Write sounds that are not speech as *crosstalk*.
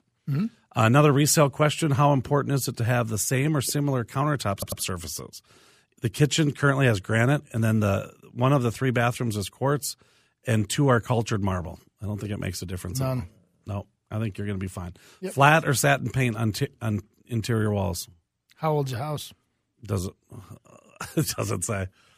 mm-hmm. another resale question how important is it to have the same or similar countertop surfaces the kitchen currently has granite and then the one of the three bathrooms is quartz and two are cultured marble i don't think it makes a difference None. no i think you're going to be fine yep. flat or satin paint on, t- on interior walls how old's your house doesn't *laughs* doesn't say